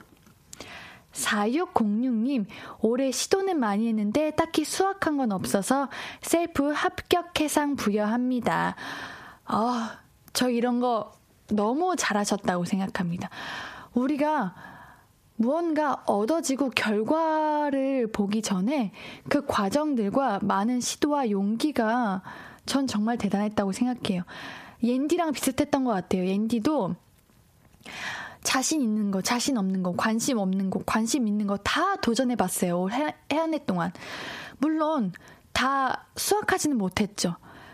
4606님. 올해 시도는 많이 했는데 딱히 수확한 건 없어서 셀프 합격해상 부여합니다. 어, 저 이런 거 너무 잘하셨다고 생각합니다. 우리가 무언가 얻어지고 결과를 보기 전에 그 과정들과 많은 시도와 용기가 전 정말 대단했다고 생각해요. 옌디랑 비슷했던 것 같아요. 옌디도 자신 있는 거, 자신 없는 거, 관심 없는 거, 관심 있는 거다 도전해봤어요. 올해 한해 동안. 물론 다 수학하지는 못했죠.